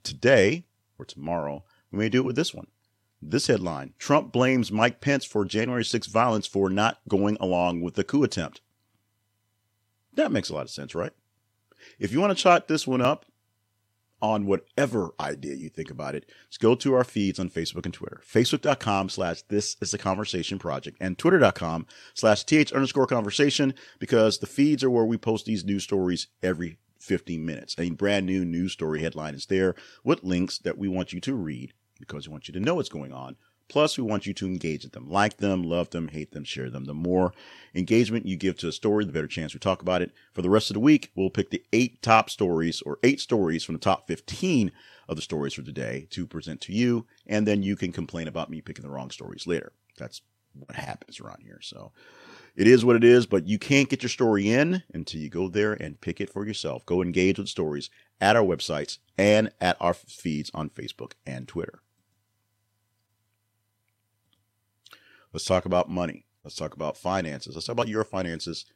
today or tomorrow, we may do it with this one. This headline Trump blames Mike Pence for January 6th violence for not going along with the coup attempt. That makes a lot of sense, right? If you want to chat this one up on whatever idea you think about it, let's go to our feeds on Facebook and Twitter. Facebook.com slash this is the conversation project and twitter.com slash TH underscore conversation because the feeds are where we post these news stories every fifteen minutes. A brand new news story headline is there with links that we want you to read because we want you to know what's going on plus we want you to engage with them like them love them hate them share them the more engagement you give to a story the better chance we talk about it for the rest of the week we'll pick the eight top stories or eight stories from the top 15 of the stories for today to present to you and then you can complain about me picking the wrong stories later that's what happens around here so it is what it is but you can't get your story in until you go there and pick it for yourself go engage with stories at our websites and at our feeds on facebook and twitter Let's talk about money. Let's talk about finances. Let's talk about your finances,